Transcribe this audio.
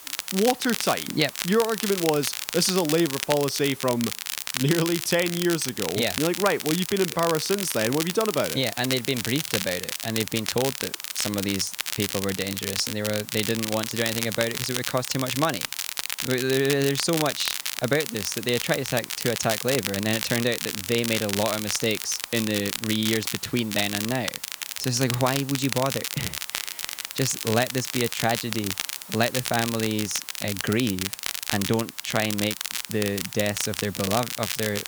watertight yeah your argument was this is a labor policy from nearly 10 years ago yeah. you're like right well you've been in power since then what have you done about it yeah and they'd been briefed about it and they've been told that some of these people were dangerous and they were they didn't want to do anything about it because it would cost too much money there, there's so much about this that they tried to attack to attack labor and then it turned out that they made a lot of mistakes in the years between then and now so it's like why would you bother Just let this be a tragedy. Let the families uh, grieve, and don't try and make the deaths of their beloved of their